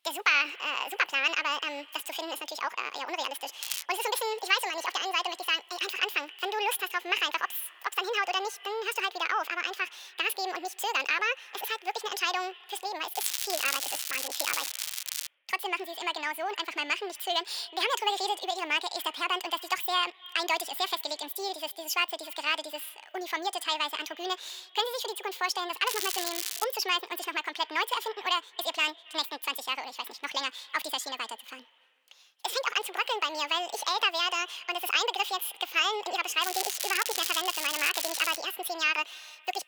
der super, äh, super Plan. Aber ähm, das zu finden, ist natürlich auch äh, eher unrealistisch. Und es ist so ein bisschen, ich weiß immer nicht, auf der einen Seite möchte ich sagen: ey, einfach anfangen. Wenn du Lust hast, drauf mach einfach ob es dann hinhaut oder nicht, dann hörst du halt wieder auf. Aber einfach Gas geben und nicht zögern. Aber es ist halt wirklich eine Entscheidung fürs Leben, weil es ist viel Arbeit. Es ist wahnsinnig viel Arbeit. Trotzdem machen sie es immer genau so und einfach mal machen, nicht zögern. Wir haben ja drüber geredet, über ihre Marke Esther Perband und dass die doch sehr eindeutig ist, sehr festgelegt im Stil, dieses, dieses Schwarze, dieses Gerade, dieses Uniformierte, teilweise Androgyne. Können Sie sich für die Zukunft vorstellen, das alles nochmal zu nehmen, umzuschmeißen und sich nochmal komplett neu zu erfinden? Oder ist Ihr Plan, die nächsten 20 Jahre oder ich weiß nicht, noch länger auf dieser Schiene weiterzufahren? Es fängt auch an zu bröckeln bei mir, weil ich älter werde. Und es ist ein Begriff jetzt gefallen in Ihrer Beschreibung, den ich überhaupt nicht mehr verwende für meine Marke, den ich aber die ersten zehn Jahre wirklich